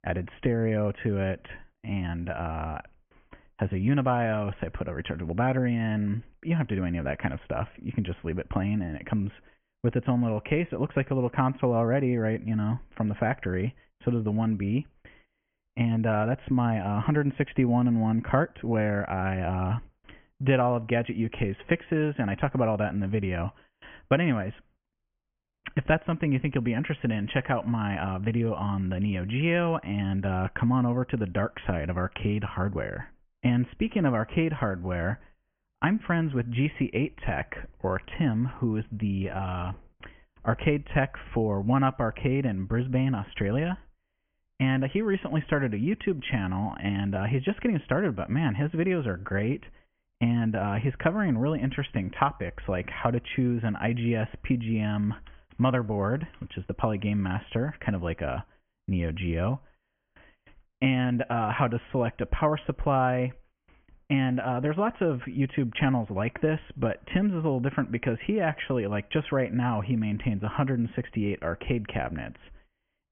Added stereo to it and uh, has a unibios. I put a rechargeable battery in. You don't have to do any of that kind of stuff. You can just leave it plain and it comes with its own little case. It looks like a little console already, right? You know, from the factory. So does the 1B. And uh, that's my uh, 161 in 1 cart where I uh, did all of Gadget UK's fixes and I talk about all that in the video. But, anyways, if that's something you think you'll be interested in, check out my uh, video on the Neo Geo and uh, come on over to the dark side of arcade hardware. And speaking of arcade hardware, I'm friends with GC8 Tech, or Tim, who is the uh, arcade tech for 1UP Arcade in Brisbane, Australia. And uh, he recently started a YouTube channel and uh, he's just getting started, but man, his videos are great. And uh, he's covering really interesting topics like how to choose an IGS PGM. Motherboard, which is the Poly Game Master, kind of like a Neo Geo, and uh, how to select a power supply. And uh, there's lots of YouTube channels like this, but Tim's is a little different because he actually, like, just right now, he maintains 168 arcade cabinets,